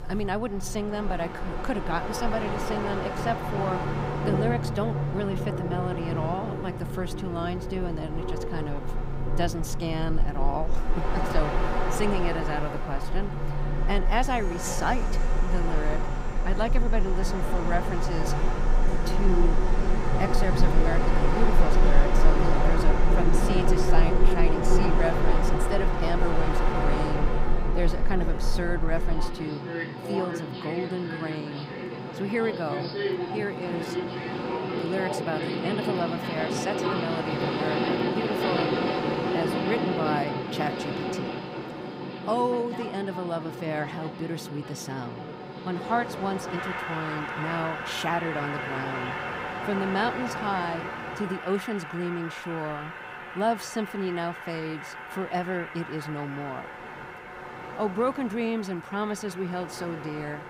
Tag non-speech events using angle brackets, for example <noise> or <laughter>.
I mean, I wouldn't sing them, but I c- could have gotten somebody to sing them, except for the lyrics don't really fit the melody at all. Like the first two lines do, and then it just kind of doesn't scan at all. <laughs> so singing it is out of the question. And as I recite the lyric, I'd like everybody to listen for references to excerpts of America the Beautiful's lyrics. So the, there's a from sea to si- shining sea reference instead of amber waves of grain. There's a kind of absurd reference to fields of golden grain. So here we go. Here is the lyrics about the end of a love affair set to the melody of America the Beautiful, as written by ChatGPT. Oh, the end of a love affair, how bittersweet the sound. When hearts once intertwined now shattered on the ground. From the mountains high to the ocean's gleaming shore, love's symphony now fades, forever it is no more. Oh, broken dreams and promises we held so dear,